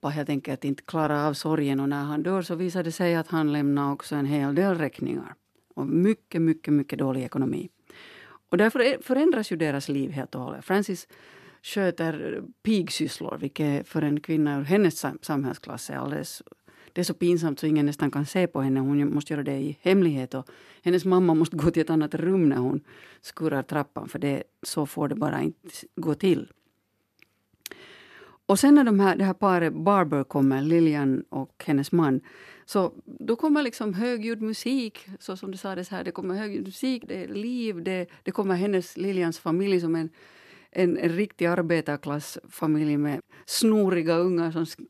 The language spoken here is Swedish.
helt enkelt inte klarat av sorgen. Och när han dör så visade det sig att han lämnar också en hel del räkningar. Och mycket, mycket, mycket dålig ekonomi. Och därför förändras ju deras liv helt och hållet. Francis sköter pigsysslor, vilket för en kvinna ur hennes samhällsklass är Det är så pinsamt så att ingen nästan kan se på henne. Hon måste göra det i hemlighet. Och hennes mamma måste gå till ett annat rum när hon skurar trappan. för det, Så får det bara inte gå till. Och sen när de här, det här paret Barber kommer, Lilian och hennes man, så då kommer liksom högljudd musik. så som Det här, det kommer högljudd musik, det är liv, det, det kommer hennes, Lilians familj som en, en, en riktig arbetarklassfamilj med snoriga ungar som